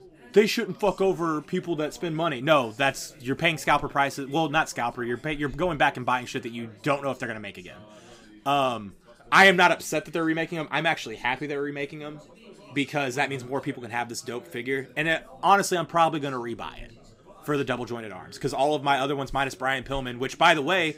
they shouldn't fuck over people that spend money. No, that's you're paying scalper prices. Well, not scalper. You're pay, you're going back and buying shit that you don't know if they're going to make again. Um, I am not upset that they're remaking them. I'm actually happy they're remaking them because that means more people can have this dope figure. And it, honestly, I'm probably going to rebuy it for the double jointed arms because all of my other ones, minus Brian Pillman, which by the way,